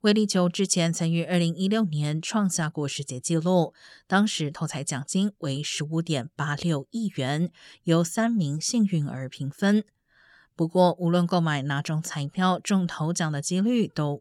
微力球之前曾于二零一六年创下过世界纪录，当时投彩奖金为十五点八六亿元，由三名幸运儿平分。不过，无论购买哪种彩票，中头奖的几率都